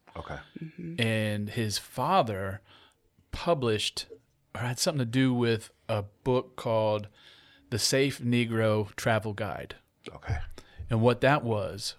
Okay. Mm-hmm. And his father published or had something to do with a book called "The Safe Negro Travel Guide." Okay. And what that was